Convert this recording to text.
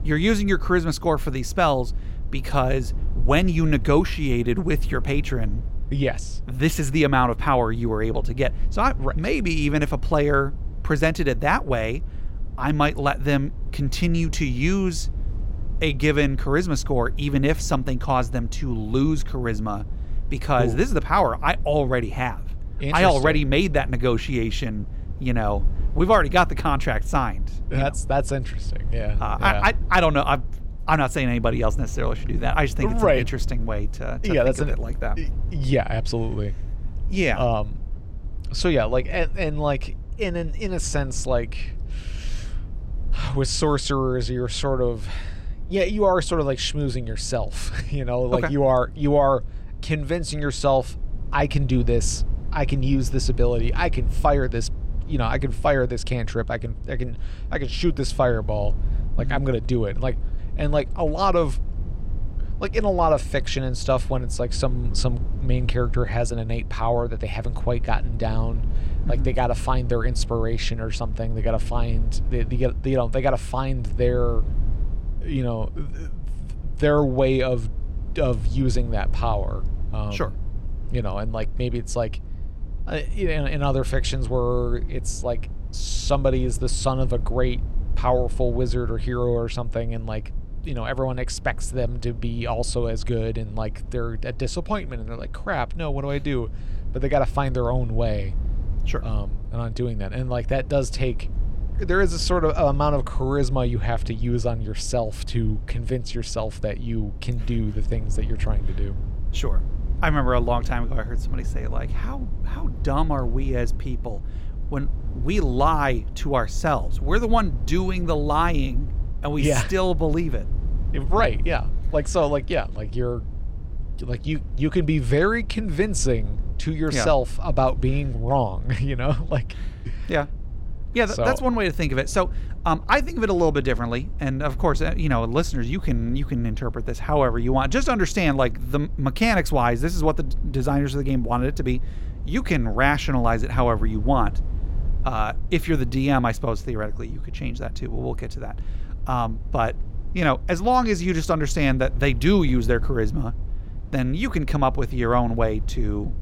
you're using your charisma score for these spells because when you negotiated with your patron yes this is the amount of power you were able to get so I, right. maybe even if a player presented it that way i might let them continue to use a given charisma score even if something caused them to lose charisma because Ooh. this is the power i already have i already made that negotiation you know We've already got the contract signed. That's know? that's interesting. Yeah. Uh, yeah. I, I I don't know. i I'm not saying anybody else necessarily should do that. I just think it's right. an interesting way to, to yeah, think that's of an, it like that. Yeah, absolutely. Yeah. Um so yeah, like and and like in an in a sense, like with sorcerers, you're sort of yeah, you are sort of like schmoozing yourself. You know, like okay. you are you are convincing yourself I can do this, I can use this ability, I can fire this you know, I can fire this cantrip. I can, I can, I can shoot this fireball. Like mm-hmm. I'm going to do it. Like, and like a lot of like in a lot of fiction and stuff when it's like some, some main character has an innate power that they haven't quite gotten down. Like mm-hmm. they got to find their inspiration or something. They got to find they, they you know, they got to find their, you know, th- their way of, of using that power. Um, sure. You know, and like, maybe it's like, In in other fictions, where it's like somebody is the son of a great, powerful wizard or hero or something, and like you know, everyone expects them to be also as good, and like they're a disappointment, and they're like, "crap, no, what do I do?" But they got to find their own way. Sure. Um, and on doing that, and like that does take, there is a sort of amount of charisma you have to use on yourself to convince yourself that you can do the things that you're trying to do. Sure. I remember a long time ago I heard somebody say, like, how how dumb are we as people when we lie to ourselves? We're the one doing the lying and we yeah. still believe it. Right, yeah. Like so, like, yeah, like you're like you you can be very convincing to yourself yeah. about being wrong, you know? Like Yeah. Yeah, th- so. that's one way to think of it. So, um, I think of it a little bit differently, and of course, you know, listeners, you can you can interpret this however you want. Just understand, like the mechanics wise, this is what the designers of the game wanted it to be. You can rationalize it however you want. Uh, if you're the DM, I suppose theoretically you could change that too. But we'll get to that. Um, but you know, as long as you just understand that they do use their charisma, then you can come up with your own way to